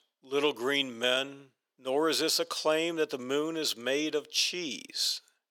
little green men, nor is this a claim that the moon is made of cheese.